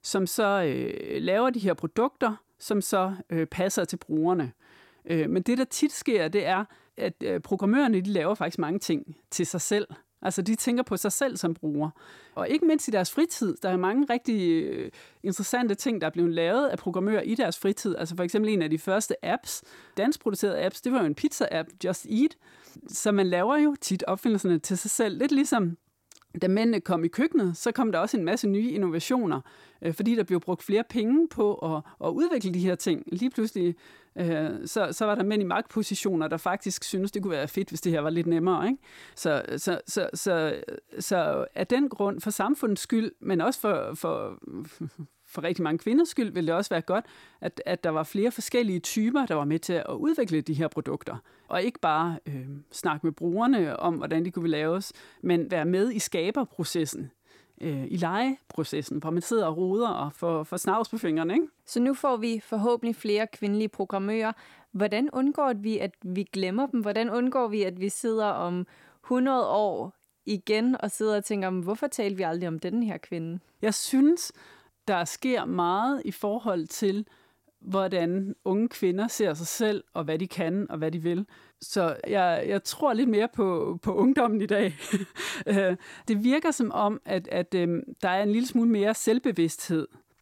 som så øh, laver de her produkter som så øh, passer til brugerne. Øh, men det, der tit sker, det er, at øh, programmørerne de laver faktisk mange ting til sig selv. Altså, de tænker på sig selv som bruger. Og ikke mindst i deres fritid, der er mange rigtig øh, interessante ting, der er blevet lavet af programmører i deres fritid. Altså for eksempel en af de første apps, dansk producerede apps, det var jo en pizza-app, Just Eat. Så man laver jo tit opfindelserne til sig selv, lidt ligesom... Da mændene kom i køkkenet, så kom der også en masse nye innovationer, fordi der blev brugt flere penge på at udvikle de her ting lige pludselig. Så, så var der mænd i magtpositioner, der faktisk synes det kunne være fedt, hvis det her var lidt nemmere. Ikke? Så, så, så, så, så af den grund, for samfundets skyld, men også for, for, for rigtig mange kvinders skyld, ville det også være godt, at, at der var flere forskellige typer, der var med til at udvikle de her produkter. Og ikke bare øh, snakke med brugerne om, hvordan de kunne laves, men være med i skaberprocessen i legeprocessen, hvor man sidder og ruder og får, får snavs på fingrene, ikke? Så nu får vi forhåbentlig flere kvindelige programmører. Hvordan undgår vi, at vi glemmer dem? Hvordan undgår vi, at vi sidder om 100 år igen og sidder og tænker, hvorfor taler vi aldrig om den her kvinde? Jeg synes, der sker meget i forhold til, hvordan unge kvinder ser sig selv, og hvad de kan og hvad de vil. Så jeg, jeg tror lidt mere på, på ungdommen i dag. det virker som om, at, at, at der er en lille smule mere selvbevidsthed